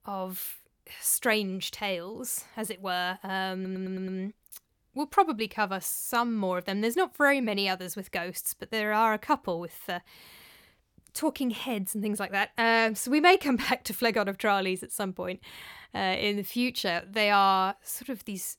of Strange Tales, as it were. Um, we'll probably cover some more of them. There's not very many others with ghosts, but there are a couple with. Uh, talking heads and things like that uh, so we may come back to phlegon of Trolleys at some point uh, in the future they are sort of these